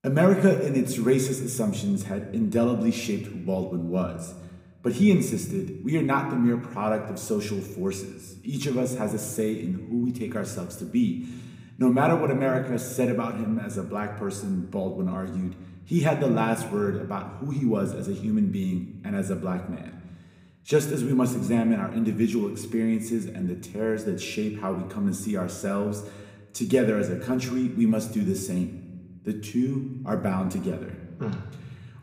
America and its racist assumptions had indelibly shaped who Baldwin was, but he insisted, "We are not the mere product of social forces. Each of us has a say in who we take ourselves to be." No matter what America said about him as a black person, Baldwin argued he had the last word about who he was as a human being and as a black man, just as we must examine our individual experiences and the terrors that shape how we come to see ourselves together as a country, we must do the same. The two are bound together